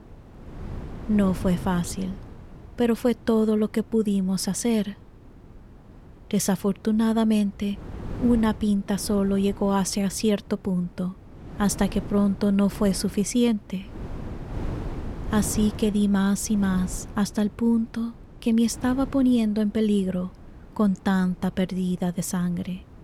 No fue fácil, pero fue todo lo que pudimos hacer. Desafortunadamente, una pinta solo llegó hacia cierto punto, hasta que pronto no fue suficiente. Así que di más y más hasta el punto que me estaba poniendo en peligro con tanta pérdida de sangre.